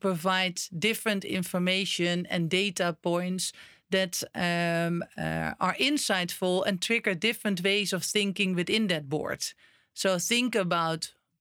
provide different information and data points that um, uh, are insightful and trigger different ways of thinking within that board. So think about